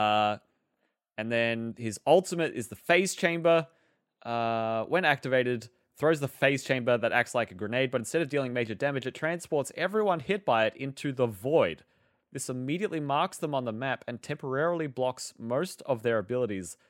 Uh, and then his ultimate is the phase chamber. Uh, when activated, throws the phase chamber that acts like a grenade, but instead of dealing major damage, it transports everyone hit by it into the void. This immediately marks them on the map and temporarily blocks most of their abilities,